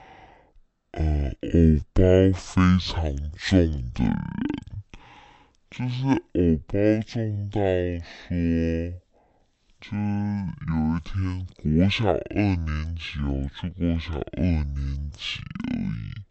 呃藕包非常重的人，就是藕包重到说就是有一天国小二年级哦就国小二年级而已